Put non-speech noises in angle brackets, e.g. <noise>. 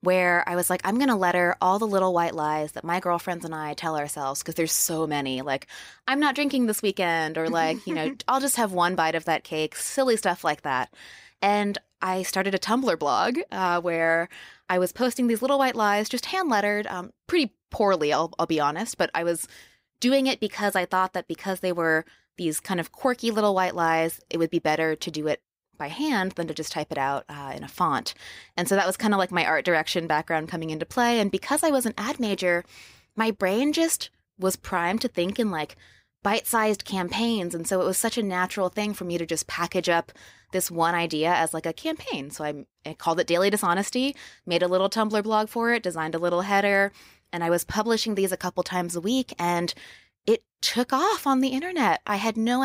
Where I was like, I'm going to letter all the little white lies that my girlfriends and I tell ourselves because there's so many. Like, I'm not drinking this weekend, or like, <laughs> you know, I'll just have one bite of that cake, silly stuff like that. And I started a Tumblr blog uh, where I was posting these little white lies, just hand lettered, um, pretty poorly, I'll, I'll be honest. But I was doing it because I thought that because they were these kind of quirky little white lies, it would be better to do it by hand than to just type it out uh, in a font and so that was kind of like my art direction background coming into play and because i was an ad major my brain just was primed to think in like bite-sized campaigns and so it was such a natural thing for me to just package up this one idea as like a campaign so i, I called it daily dishonesty made a little tumblr blog for it designed a little header and i was publishing these a couple times a week and it took off on the internet. I had no